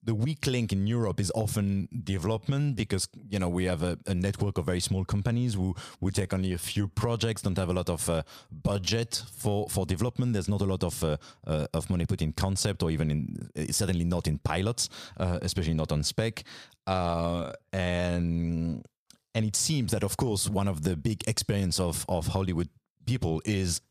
The weak link in Europe is often development, because you know we have a, a network of very small companies who we take only a few projects, don't have a lot of uh, budget for, for development. There's not a lot of uh, uh, of money put in concept or even in certainly not in pilots, uh, especially not on spec. Uh, and and it seems that of course one of the big experience of, of Hollywood. People is